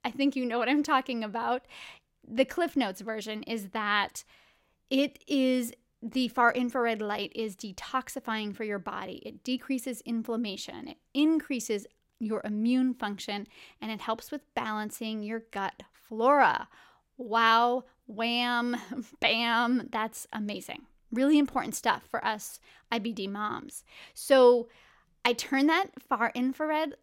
I think you know what I'm talking about. The Cliff Notes version is that it is. The far infrared light is detoxifying for your body. It decreases inflammation. It increases your immune function and it helps with balancing your gut flora. Wow, wham, bam. That's amazing. Really important stuff for us IBD moms. So I turn that far infrared